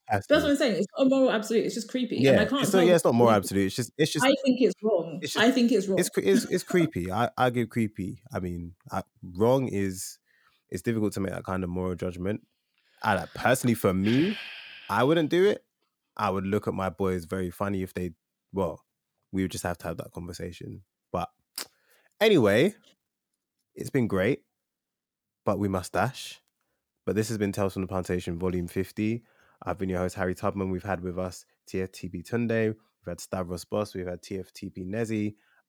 saying it's more absolute it's just creepy yeah, I can't it's, so, yeah it's not moral, like, absolute it's just it's just i like, think it's wrong it's just, i think it's wrong it's, it's, it's creepy I, I give creepy i mean I, wrong is it's difficult to make that kind of moral judgment i like, personally for me i wouldn't do it i would look at my boys very funny if they well we would just have to have that conversation but anyway it's been great, but we must dash. But this has been Tales from the Plantation Volume 50. I've been your host, Harry Tubman. We've had with us TFTP Tunde. We've had Stavros Boss. We've had TFTP Nezzy.